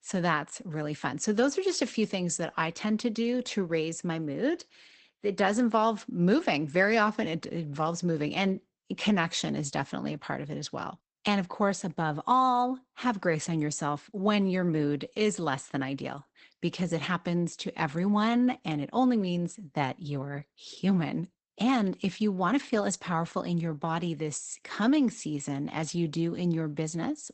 So, that's really fun. So, those are just a few things that I tend to do to raise my mood. It does involve moving very often, it involves moving, and connection is definitely a part of it as well. And of course, above all, have grace on yourself when your mood is less than ideal, because it happens to everyone and it only means that you're human. And if you want to feel as powerful in your body this coming season as you do in your business